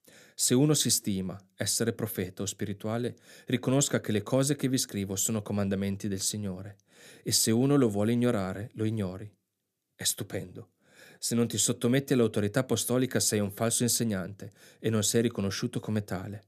Se uno si stima, essere profeta o spirituale, riconosca che le cose che vi scrivo sono comandamenti del Signore, e se uno lo vuole ignorare, lo ignori. È stupendo. Se non ti sottometti all'autorità apostolica, sei un falso insegnante e non sei riconosciuto come tale.